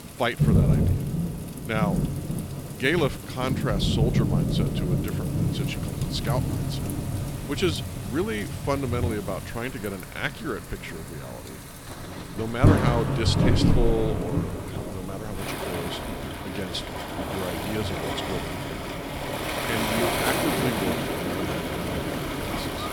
fight for that idea. Now, Gailiff contrasts soldier mindset to a different mindset. She calls it scout mindset, which is really fundamentally about trying to get an accurate picture of reality, no matter how distasteful or how, no matter how much it goes against your ideas of what's good and bad. And you actively work to eliminate and overcome biases.